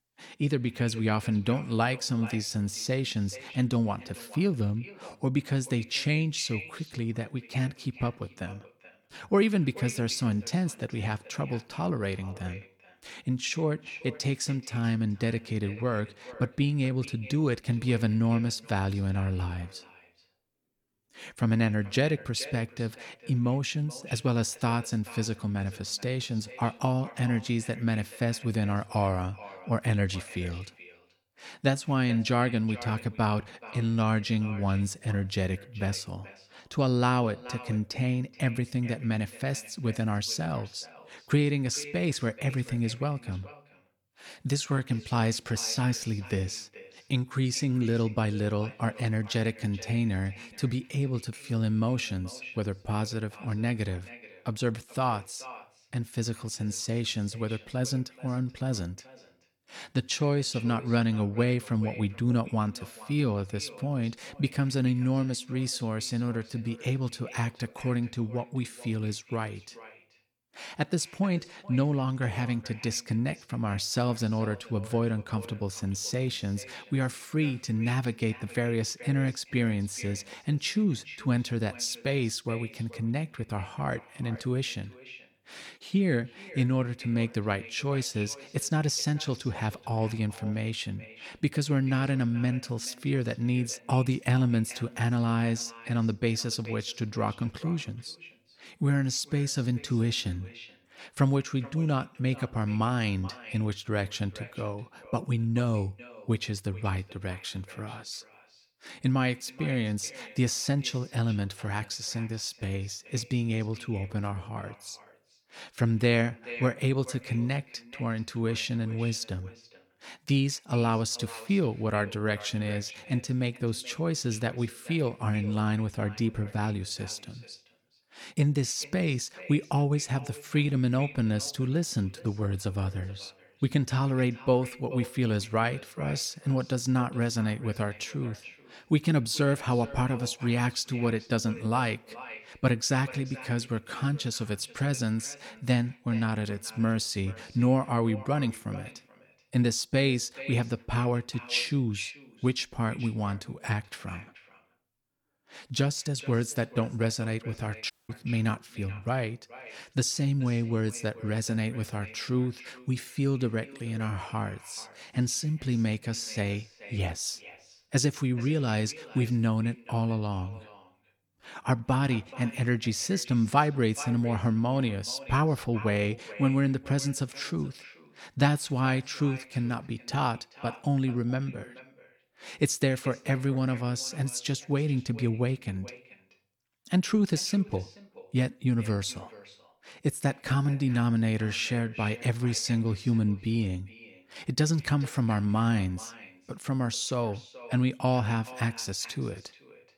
either because we often don't like some of these sensations and don't want to feel them, or because they change so quickly that we can't keep up with them, or even because they're so intense that we have trouble tolerating them. In short, it takes some time and dedicated work, but being able to do it can be of enormous value in our lives. From an energetic perspective, emotions as well as thoughts and physical manifestations are all energies that manifest within our aura or energy field. That's why in jargon we talk about enlarging one's energetic vessel, to allow it to contain everything that manifests within ourselves, creating a space where everything is welcome. This work implies precisely this. Increasing little by little our energetic container to be able to feel emotions, whether positive or negative, observe thoughts and physical sensations, whether pleasant or unpleasant. The choice of not running away from what we do not want to feel at this point becomes an enormous resource in order to be able to act according to what we feel is right. At this point, no longer having to disconnect from ourselves in order to avoid uncomfortable sensations, we are free to navigate the various inner experiences and choose to enter that space where we can connect with our heart and intuition. Here, in order to make the right choices, it's not essential to have all the information, because we're not in a mental sphere that needs all the elements to analyze and on the basis of which to draw conclusions. We are in a space of intuition, from which we do not make up our mind in which direction to go, but we know which is the right direction for us. In my experience, the essential element for accessing this space is being able to open our hearts. From there, we are able to connect to our intuition and wisdom. These allow us to feel what our direction is and to make those choices that we feel are in line with our deeper value systems. In this space, we always have the freedom and openness to listen to the words of others. We can tolerate both what we feel is right for us and what does not resonate with our truth. We can observe how a part of us reacts to what it doesn't like, but exactly because we're conscious of its presence, then we're not at its mercy, nor are we running from it. In this space, we have the power to choose which part we want to act from. Just as words that don't resonate with our truth may not feel right, the same way words that resonate with our truth we feel directly in our hearts and simply make us say, yes, as if we realize we've known it all along. Our body and energy system vibrates in a more harmonious, powerful way when we're in the presence of truth. That's why truth cannot be taught, but only remembered. It's there for every one of us, and it's just waiting to be awakened. And truth is simple, yet universal. It's that common denominator shared by every single human being. It doesn't come from our minds, but from our soul, and we all have access to it.